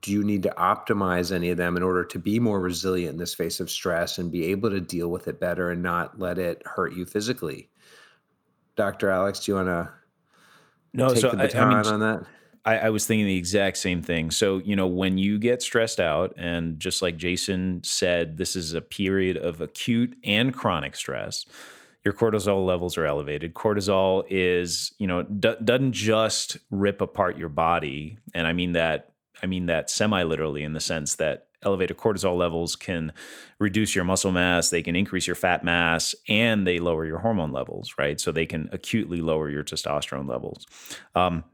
Do you need to optimize any of them in order to be more resilient in this face of stress and be able to deal with it better and not let it hurt you physically? Dr. Alex, do you wanna comment no, so I on that? I, I was thinking the exact same thing. So, you know, when you get stressed out, and just like Jason said, this is a period of acute and chronic stress. Your cortisol levels are elevated. Cortisol is, you know, d- doesn't just rip apart your body, and I mean that, I mean that semi-literally in the sense that elevated cortisol levels can reduce your muscle mass, they can increase your fat mass, and they lower your hormone levels, right? So they can acutely lower your testosterone levels. Um,